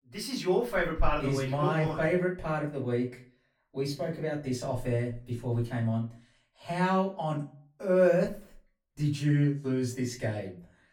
this is your favourite part of it the is week. My right? favourite part of the week. We spoke about this off air before we came on. How on earth did you lose this game?